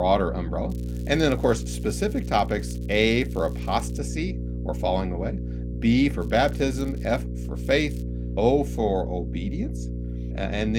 umbrella. And then, of course, specific topics A for apostasy or falling away, B for baptism, F for faith, O for obedience. Uh, and